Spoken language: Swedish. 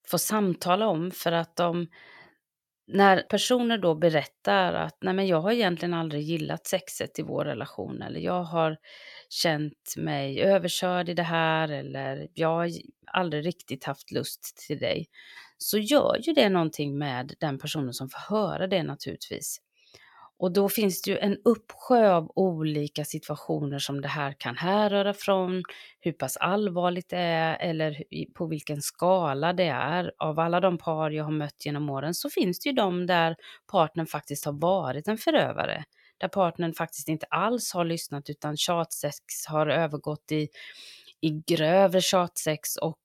få samtala om. För att de, När personer då berättar att nej, men jag har egentligen aldrig gillat sexet i vår relation eller jag har känt mig överkörd i det här eller jag har aldrig riktigt haft lust till dig så gör ju det någonting med den personen som får höra det naturligtvis. Och då finns det ju en uppsjö av olika situationer som det här kan härröra från, hur pass allvarligt det är eller på vilken skala det är. Av alla de par jag har mött genom åren så finns det ju de där partnern faktiskt har varit en förövare, där partnern faktiskt inte alls har lyssnat utan tjatsex har övergått i i grövre tjatsex, och